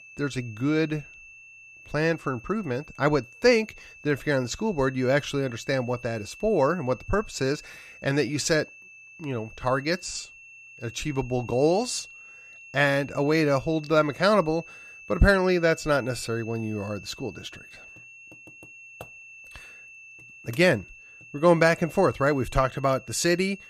there's a good, plan for improvement I would think that if you're on the school board you actually understand what that is for and what the purpose is and that you set you know targets achievable goals and a way to hold them accountable but apparently that's not necessary when you are the school district again we're going back and forth, right? We've talked about the city,